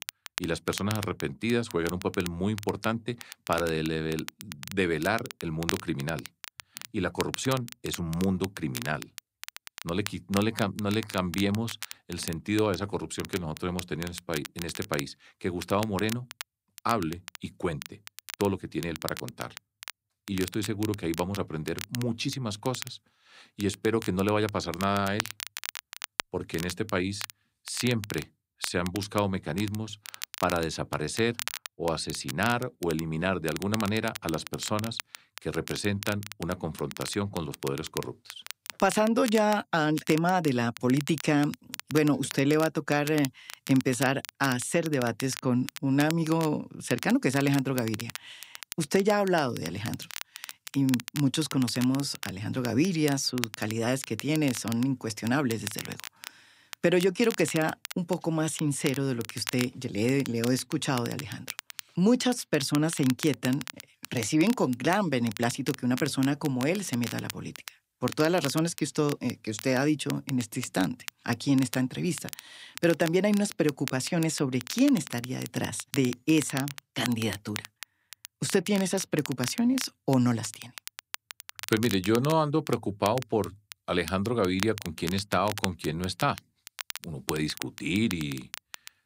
y las personas arrepentidas juegan un papel muy importante para develar el mundo criminal. Y la corrupción es un mundo criminal. No le, no le, no le cambiemos el sentido a esa corrupción que nosotros hemos tenido en este país. Que Gustavo Moreno hable y cuente todo lo que tiene él para contar y yo estoy seguro que ahí vamos a aprender muchísimas cosas y espero que no le vaya a pasar nada a él porque en este país siempre se han buscado mecanismos para desaparecer o asesinar o eliminar de alguna manera a las personas que representan una confrontación con los poderes corruptos. Pasando ya al tema de la política, bueno, usted le va a tocar empezar a hacer debates con un amigo cercano que es Alejandro Gaviria. ¿Usted ya ha hablado de Alejandro y muchos conocemos a Alejandro Gaviria, sus calidades que tiene son incuestionables, desde luego. Pero yo quiero que sea un poco más sincero de lo que usted le, le he escuchado de Alejandro. Muchas personas se inquietan, reciben con gran beneplácito que una persona como él se meta a la política, por todas las razones que usted, que usted ha dicho en este instante, aquí en esta entrevista. Pero también hay unas preocupaciones sobre quién estaría detrás de esa candidatura. ¿Usted tiene esas preocupaciones o no las tiene? Pues mire, yo no ando preocupado por Alejandro Gaviria, con quién está o con quién no está. Uno puede discutir y...